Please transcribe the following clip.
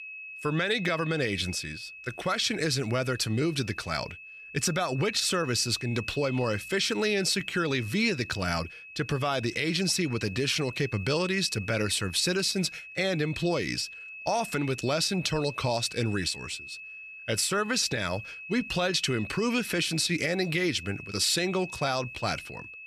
for many government agencies the question isn't whether to move to the cloud it's about which services can deploy more efficiently and securely via the cloud to provide the agency with additional capabilities to better serve citizens and employees often with less internal cost and resources at ServiceNow, we pledge to improve efficiency and engagement with a single cloud platform.